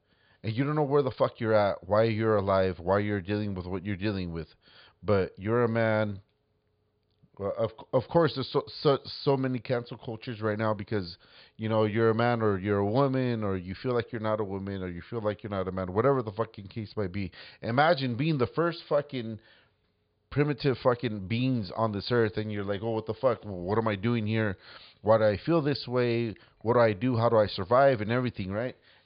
And you don't know where the fuck you're at, why you're alive, why you're dealing with what you're dealing with. But you're a man. Well, of, of course, there's so, so, so many cancel cultures right now because, you know, you're a man or you're a woman or you feel like you're not a woman or you feel like you're not a man. Whatever the fucking case might be. Imagine being the first fucking primitive fucking beings on this earth and you're like, oh, what the fuck? Well, what am I doing here? Why do I feel this way? What do I do? How do I survive and everything? Right.